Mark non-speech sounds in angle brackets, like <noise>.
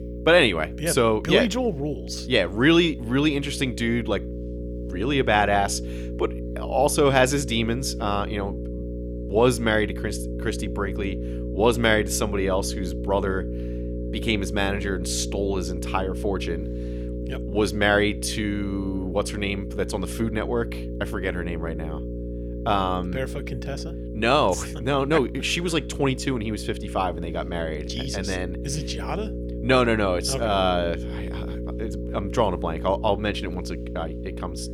but anyway yeah, so Billy Joel yeah Joel rules yeah really really interesting dude like really a badass but also has his demons uh you know was married to Chris- Christy Brinkley was married to somebody else whose brother became his manager and stole his entire fortune. Yep. Was married to what's her name? That's on the Food Network. I forget her name right now. Um, Barefoot Contessa? No, <laughs> no, no. She was like 22 and he was 55 and they got married. Jesus. And then is it Giada? No, no, no. It's okay. uh, I, I, it's, I'm drawing a blank. I'll, I'll mention it once it, uh, it comes